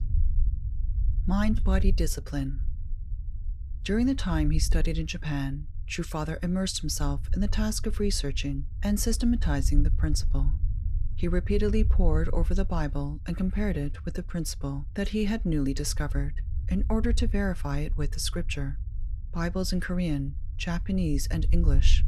Mind Body Discipline During the time he studied in Japan, True Father immersed himself in the task of researching and systematizing the principle. He repeatedly pored over the Bible and compared it with the principle that he had newly discovered. In order to verify it with the scripture, Bibles in Korean, Japanese, and English